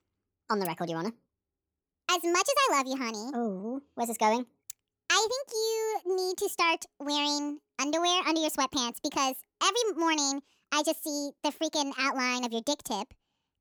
on the record your honor as much as i love you honey ooh where's this going I think you need to start wearing underwear under your sweatpants because every morning I just see the freaking outline of your dick tip